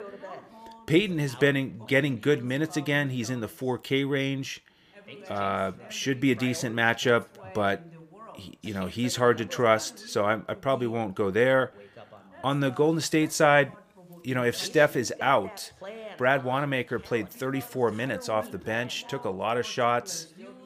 Payton has been in, getting good minutes again. He's in the four K range. Uh, should be a decent matchup, but. You know, he's hard to trust, so I'm, I probably won't go there. On the Golden State side, you know, if Steph is out, Brad Wanamaker played 34 minutes off the bench, took a lot of shots,